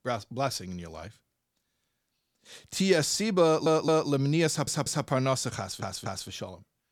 blessing in your life.